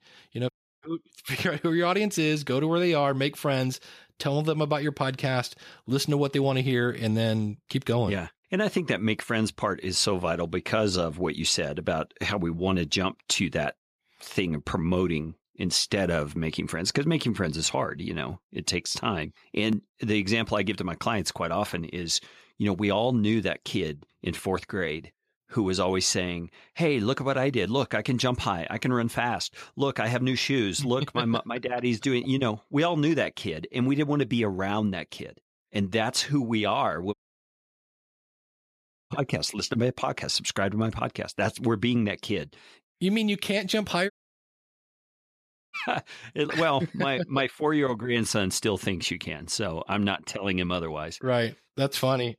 You know, figure out who, figure out who your audience is. Go to where they are. Make friends. Tell them about your podcast. Listen to what they want to hear, and then keep going. Yeah. And I think that make friends part is so vital because of what you said about how we want to jump to that thing of promoting. Instead of making friends, because making friends is hard, you know, it takes time. And the example I give to my clients quite often is, you know, we all knew that kid in fourth grade who was always saying, Hey, look at what I did. Look, I can jump high. I can run fast. Look, I have new shoes. Look, my, my, my daddy's doing, you know, we all knew that kid and we didn't want to be around that kid. And that's who we are when podcast, listen to my podcast, subscribe to my podcast. That's we're being that kid. You mean you can't jump higher well, my, my four year old grandson still thinks you can, so I'm not telling him otherwise. Right. That's funny.